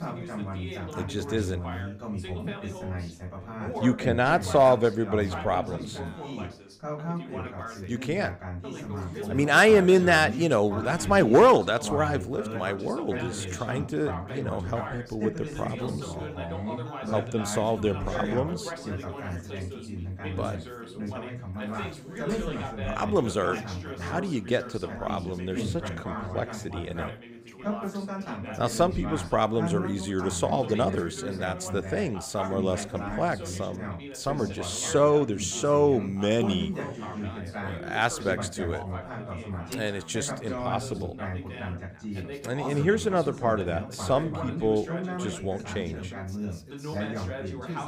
It just isn't. You cannot solve everybody's problems. You can't. I mean, I am in that, you know, that's my world. That's where I've lived. My world is trying to, you know, help people with their problems and help them solve their problems. But problems are. How do you get to the problem? There's such complexity in it. Now, some people's problems are easier to solve than others, and that's the thing. Some are less complex. Some some are just so there's so many uh, aspects to it, and it's just impossible. And, and here's another part of that some people just won't change.